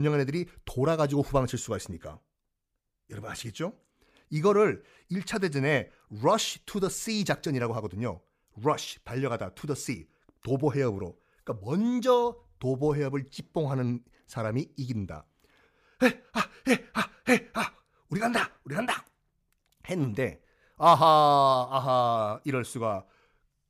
애들이 돌아가지고 후방을 칠 수가 있으니까. 여러분 아시겠죠? 이거를 1차 대전에 rush to the sea 작전이라고 하거든요. rush, 반려가다, to the sea, 도보해협으로 그러니까 먼저 도보해협을찌뽕 하는 사람이 이긴다. 해, 아, 헥, 아, 헥, 아! 우리 간다! 우리 간다! 했는데, 아하, 아하, 이럴 수가.